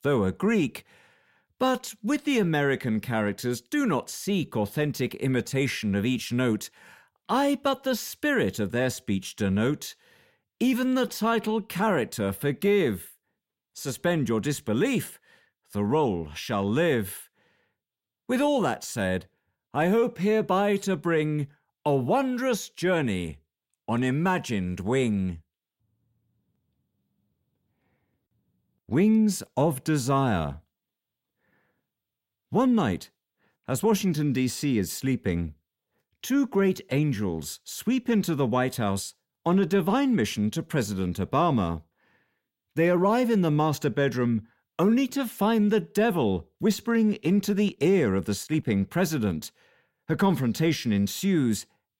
though a Greek. But with the American characters, do not seek authentic imitation of each note. I but the spirit of their speech denote. Even the title character forgive. Suspend your disbelief, the role shall live. With all that said, I hope hereby to bring a wondrous journey on imagined wing. Wings of Desire One night, as Washington, D.C., is sleeping. Two great angels sweep into the White House on a divine mission to President Obama. They arrive in the master bedroom only to find the devil whispering into the ear of the sleeping president. A confrontation ensues,